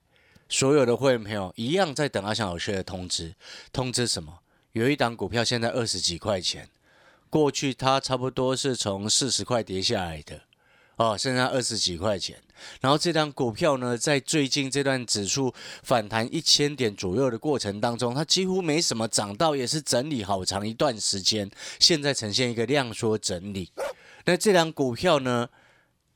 ，所有的会员朋友一样，在等阿祥老师的通知。通知什么？有一档股票现在二十几块钱，过去它差不多是从四十块跌下来的，哦，现在二十几块钱。然后这张股票呢，在最近这段指数反弹一千点左右的过程当中，它几乎没什么涨到，也是整理好长一段时间，现在呈现一个量缩整理。那这张股票呢